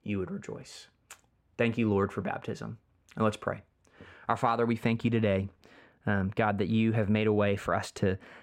you would rejoice. Thank you, Lord, for baptism. And let's pray. Our Father, we thank you today. Um, God, that you have made a way for us to